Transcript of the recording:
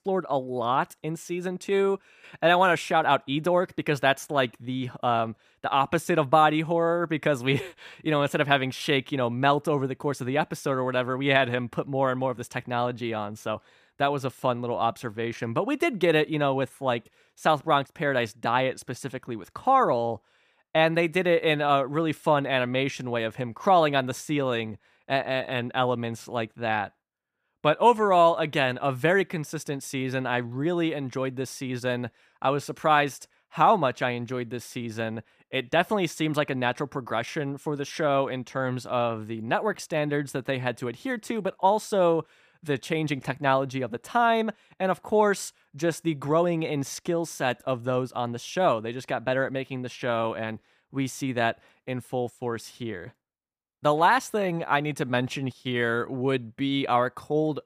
a lot in season two. And I want to shout out Edork because that's like the um, the opposite of body horror. Because we, you know, instead of having Shake, you know, melt over the course of the episode or whatever, we had him put more and more of this technology on. So that was a fun little observation. But we did get it, you know, with like South Bronx Paradise Diet, specifically with Carl, and they did it in a really fun animation way of him crawling on the ceiling. And elements like that. But overall, again, a very consistent season. I really enjoyed this season. I was surprised how much I enjoyed this season. It definitely seems like a natural progression for the show in terms of the network standards that they had to adhere to, but also the changing technology of the time. And of course, just the growing in skill set of those on the show. They just got better at making the show, and we see that in full force here. The last thing I need to mention here would be our cold